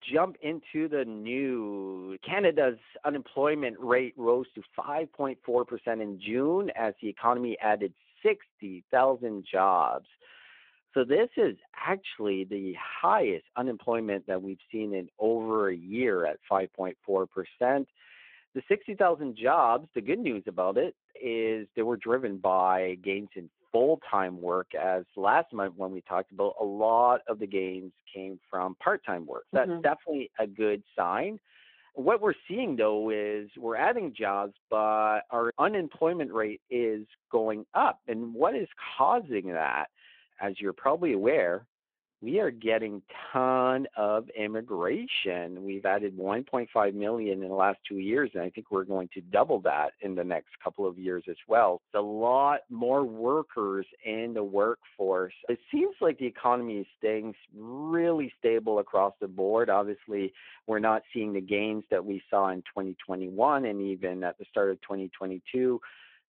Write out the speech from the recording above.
jump into the news. Canada's unemployment rate rose to 5.4% in June as the economy added 60,000 jobs. So, this is actually the highest unemployment that we've seen in over a year at 5.4%. The 60,000 jobs, the good news about it is they were driven by gains in. Full time work as last month when we talked about a lot of the gains came from part time work. That's mm-hmm. definitely a good sign. What we're seeing though is we're adding jobs, but our unemployment rate is going up. And what is causing that, as you're probably aware, we are getting ton of immigration we've added 1.5 million in the last two years and i think we're going to double that in the next couple of years as well it's a lot more workers in the workforce it seems like the economy is staying really stable across the board obviously we're not seeing the gains that we saw in 2021 and even at the start of 2022